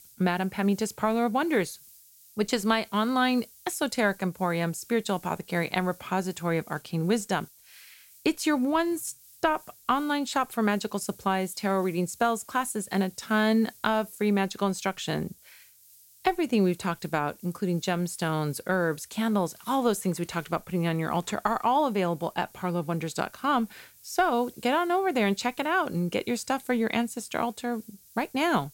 Madame Pamita's Parlor of Wonders, which is my online esoteric emporium, spiritual apothecary, and repository of arcane wisdom. It's your one stop online shop for magical supplies, tarot reading, spells, classes, and a ton of free magical instruction. Everything we've talked about, including gemstones, herbs, candles, all those things we talked about putting on your altar, are all available at parlorofwonders.com. So get on over there and check it out and get your stuff for your ancestor altar right now